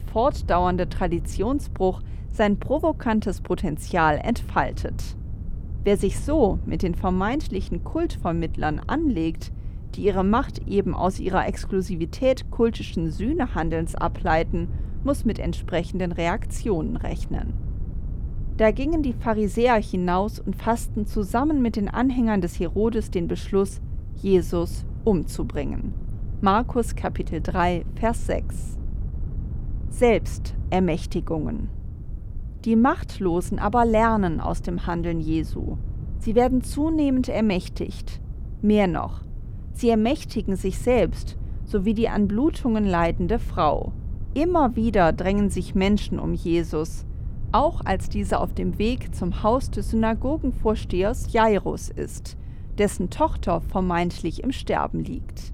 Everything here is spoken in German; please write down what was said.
fortdauernde Traditionsbruch sein provokantes Potenzial entfaltet. Wer sich so mit den vermeintlichen Kultvermittlern anlegt, die ihre Macht eben aus ihrer Exklusivität kultischen Sühnehandelns ableiten, muss mit entsprechenden Reaktionen rechnen. Da gingen die Pharisäer hinaus und fassten zusammen mit den Anhängern des Herodes den Beschluss, Jesus umzubringen. Markus Kapitel 3, Vers 6 Selbstermächtigungen die Machtlosen aber lernen aus dem Handeln Jesu. Sie werden zunehmend ermächtigt, mehr noch, sie ermächtigen sich selbst, so wie die an Blutungen leidende Frau. Immer wieder drängen sich Menschen um Jesus, auch als dieser auf dem Weg zum Haus des Synagogenvorstehers Jairus ist, dessen Tochter vermeintlich im Sterben liegt.